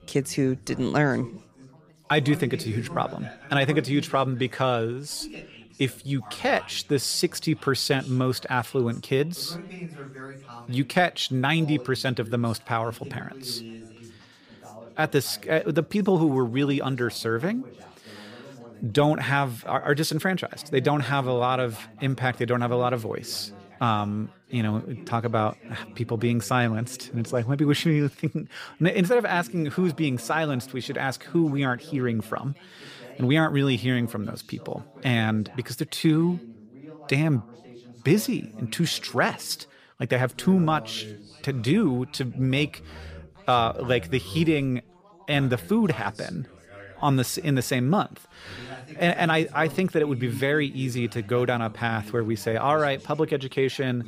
kids who didn't learn i do think it's a huge problem and i think it's a huge problem because if you catch the 60% most affluent kids you catch 90% of the most powerful parents at this at the people who were really underserving don't have are, are disenfranchised they don't have a lot of impact they don't have a lot of voice um, you know, talk about people being silenced, and it's like maybe we should be thinking instead of asking who's being silenced, we should ask who we aren't hearing from, and we aren't really hearing from those people, and because they're too damn busy and too stressed, like they have too much to do to make uh, like the heating and the food happen on this in the same month. And, and i I think that it would be very easy to go down a path where we say, "All right, public education